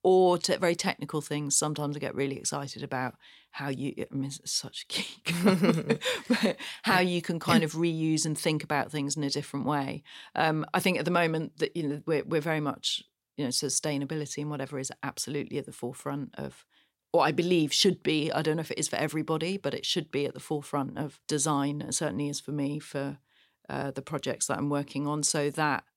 or to very technical things. Sometimes I get really excited about how you—I mean, such geek—how you can kind of reuse and think about things in a different way. Um, I think at the moment that you know we're we're very much. You know, sustainability and whatever is absolutely at the forefront of what I believe should be. I don't know if it is for everybody, but it should be at the forefront of design. It certainly is for me for uh, the projects that I'm working on. So, that